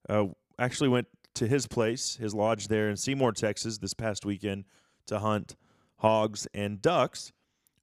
uh, actually went to his place, his lodge there in Seymour, Texas, this past weekend to hunt hogs and ducks